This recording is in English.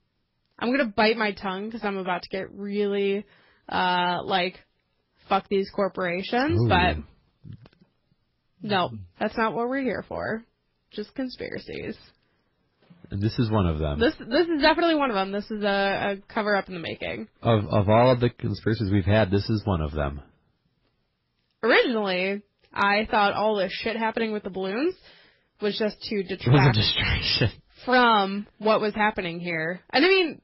I'm going to bite my tongue cuz I'm about to get really uh like fuck these corporations, Ooh. but No, that's not what we're here for. Just conspiracies. And this is one of them. This this is definitely one of them. This is a, a cover up in the making. Of of all the conspiracies we've had, this is one of them. Originally, I thought all this shit happening with the balloons was just to detract was a distraction. from what was happening here. And I mean,